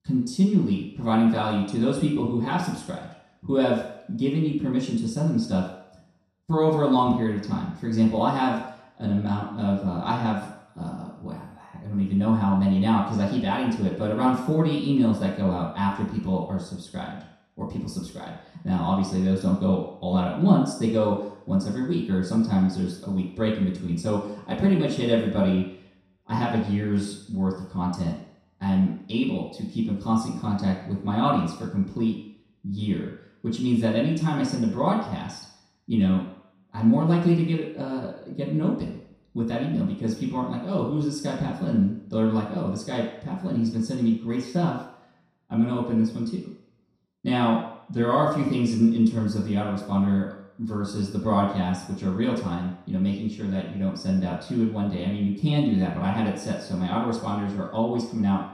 continually providing value to those people who have subscribed who have given you permission to send them stuff for over a long period of time for example i have an amount of uh, i have uh, well i don't even know how many now because i keep adding to it but around 40 emails that go out after people are subscribed or people subscribe now obviously those don't go all out at once they go once every week or sometimes there's a week break in between so i pretty much hit everybody i have a year's worth of content I'm able to keep in constant contact with my audience for a complete year, which means that anytime I send a broadcast, you know, I'm more likely to get, uh, get an open with that email because people aren't like, oh, who's this guy, Pat Flynn? They're like, oh, this guy, Pat Flynn, he's been sending me great stuff. I'm going to open this one too. Now, there are a few things in, in terms of the autoresponder versus the broadcasts which are real time you know making sure that you don't send out two in one day i mean you can do that but i have it set so my autoresponders are always coming out